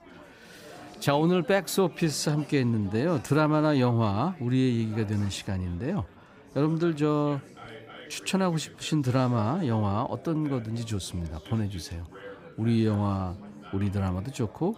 자, 오늘 백스 오피스 함께 했는데요. 드라마나 영화, 우리의 얘기가 되는 시간인데요. 여러분들, 저, 추천하고 싶으신 드라마, 영화, 어떤 거든지 좋습니다. 보내주세요. 우리 영화, 우리 드라마도 좋고,